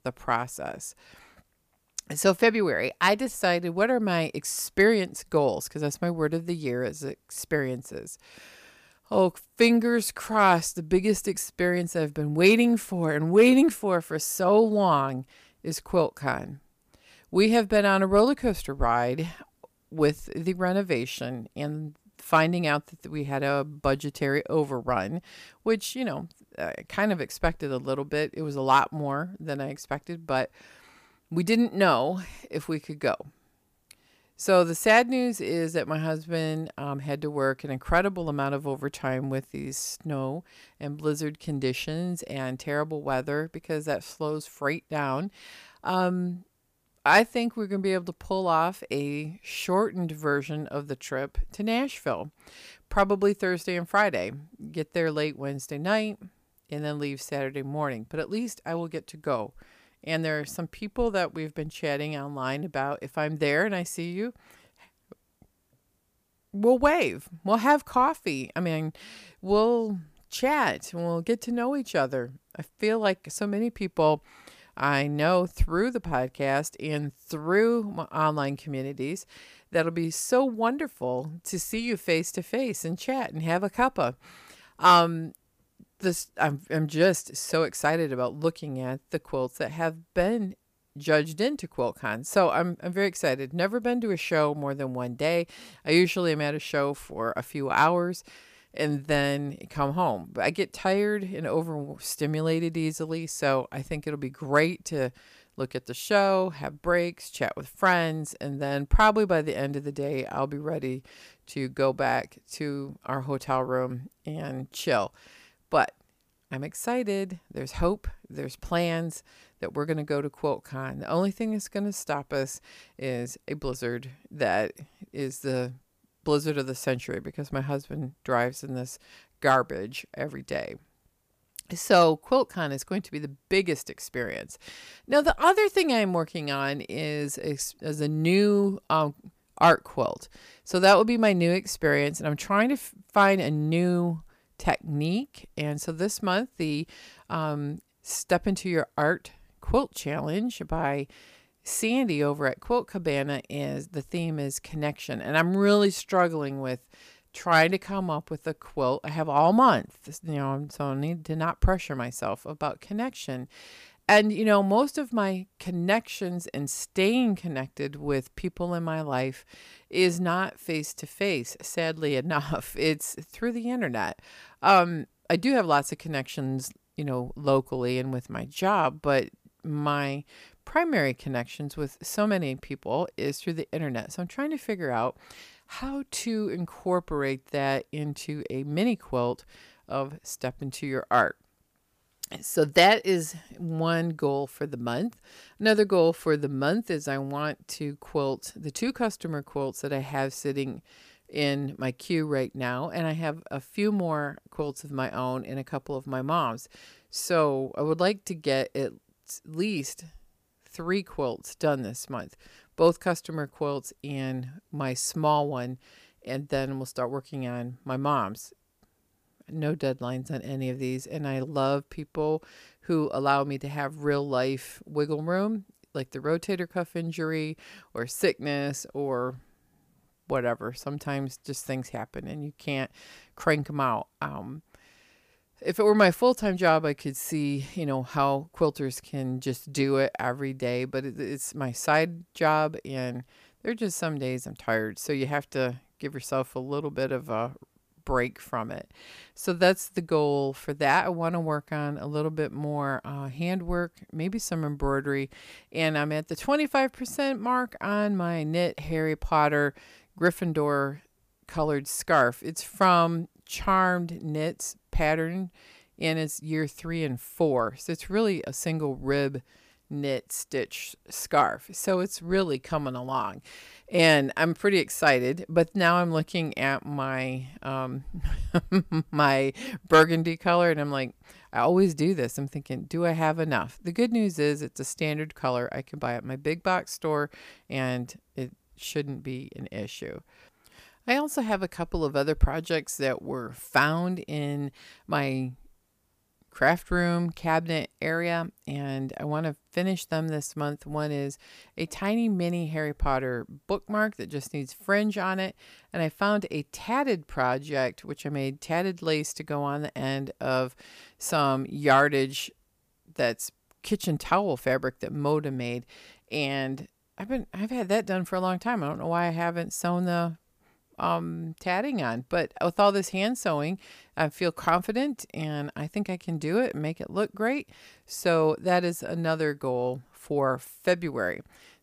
the process so february i decided what are my experience goals because that's my word of the year is experiences oh fingers crossed the biggest experience i've been waiting for and waiting for for so long is quiltcon we have been on a roller coaster ride with the renovation and finding out that we had a budgetary overrun which you know i kind of expected a little bit it was a lot more than i expected but we didn't know if we could go. So, the sad news is that my husband um, had to work an incredible amount of overtime with these snow and blizzard conditions and terrible weather because that slows freight down. Um, I think we're going to be able to pull off a shortened version of the trip to Nashville, probably Thursday and Friday. Get there late Wednesday night and then leave Saturday morning. But at least I will get to go and there are some people that we've been chatting online about if i'm there and i see you we'll wave we'll have coffee i mean we'll chat and we'll get to know each other i feel like so many people i know through the podcast and through my online communities that will be so wonderful to see you face to face and chat and have a cup of um, this, I'm, I'm just so excited about looking at the quilts that have been judged into QuiltCon. So I'm, I'm very excited. Never been to a show more than one day. I usually am at a show for a few hours and then come home. But I get tired and overstimulated easily. So I think it'll be great to look at the show, have breaks, chat with friends, and then probably by the end of the day, I'll be ready to go back to our hotel room and chill. But I'm excited. There's hope. There's plans that we're going to go to QuiltCon. The only thing that's going to stop us is a blizzard that is the blizzard of the century because my husband drives in this garbage every day. So QuiltCon is going to be the biggest experience. Now the other thing I'm working on is a, is a new um, art quilt. So that will be my new experience, and I'm trying to f- find a new Technique, and so this month the um, Step Into Your Art Quilt Challenge by Sandy over at Quilt Cabana is the theme is connection, and I'm really struggling with trying to come up with a quilt. I have all month, you know, so I need to not pressure myself about connection. And, you know, most of my connections and staying connected with people in my life is not face to face, sadly enough. It's through the internet. Um, I do have lots of connections, you know, locally and with my job, but my primary connections with so many people is through the internet. So I'm trying to figure out how to incorporate that into a mini quilt of Step Into Your Art. So, that is one goal for the month. Another goal for the month is I want to quilt the two customer quilts that I have sitting in my queue right now. And I have a few more quilts of my own and a couple of my mom's. So, I would like to get at least three quilts done this month both customer quilts and my small one. And then we'll start working on my mom's no deadlines on any of these and i love people who allow me to have real life wiggle room like the rotator cuff injury or sickness or whatever sometimes just things happen and you can't crank them out um if it were my full time job i could see you know how quilters can just do it every day but it's my side job and there're just some days i'm tired so you have to give yourself a little bit of a Break from it, so that's the goal for that. I want to work on a little bit more uh, handwork, maybe some embroidery. And I'm at the 25% mark on my knit Harry Potter Gryffindor colored scarf. It's from Charmed Knits Pattern, and it's year three and four, so it's really a single rib knit stitch scarf so it's really coming along and i'm pretty excited but now i'm looking at my um, my burgundy color and i'm like i always do this i'm thinking do i have enough the good news is it's a standard color i can buy at my big box store and it shouldn't be an issue i also have a couple of other projects that were found in my craft room cabinet area and I want to finish them this month one is a tiny mini Harry Potter bookmark that just needs fringe on it and I found a tatted project which I made tatted lace to go on the end of some yardage that's kitchen towel fabric that Moda made and I've been I've had that done for a long time I don't know why I haven't sewn the um, tatting on, but with all this hand sewing, I feel confident and I think I can do it and make it look great. So, that is another goal for February.